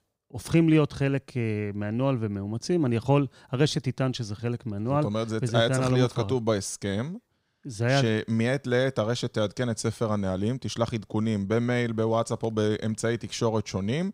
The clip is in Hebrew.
הופכים להיות חלק מהנוהל ומאומצים, אני יכול, הרשת תטען שזה חלק מהנוהל, זאת אומרת, וזה זה וזה היה צריך לא להיות לא כתוב בהסכם. שמעת לעת הרשת תעדכן את ספר הנהלים, תשלח עדכונים במייל, בוואטסאפ או באמצעי תקשורת שונים.